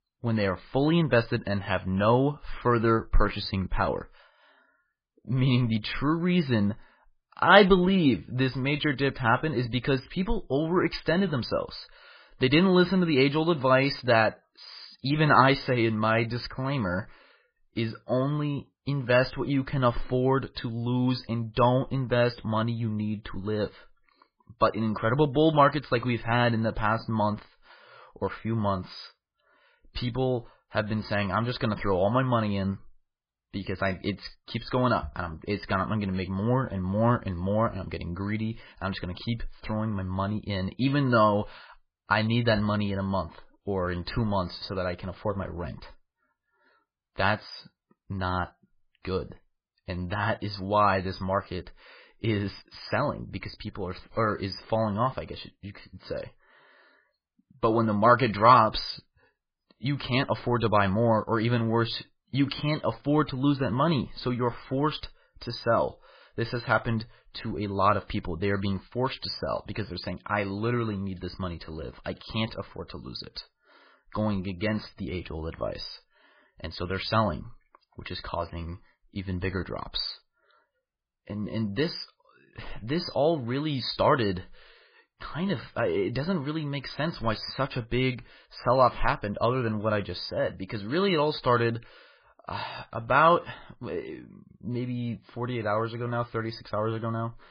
when they are fully invested and have no further purchasing power. meaning the true reason i believe this major dip happened is because people overextended themselves. They didn't listen to the age-old advice that, even I say in my disclaimer, is only invest what you can afford to lose and don't invest money you need to live. But in incredible bull markets like we've had in the past month or few months, people have been saying, "I'm just gonna throw all my money in because I it keeps going up and I'm, it's going up. I'm gonna make more and more and more and I'm getting greedy. I'm just gonna keep throwing my money in, even though." i need that money in a month or in two months so that i can afford my rent that's not good and that is why this market is selling because people are or is falling off i guess you could say but when the market drops you can't afford to buy more or even worse you can't afford to lose that money so you're forced to sell this has happened to a lot of people. They are being forced to sell because they're saying, "I literally need this money to live. I can't afford to lose it," going against the age-old advice, and so they're selling, which is causing even bigger drops. And and this, this all really started. Kind of, it doesn't really make sense why such a big sell-off happened, other than what I just said, because really it all started. Uh, about maybe 48 hours ago now, 36 hours ago now,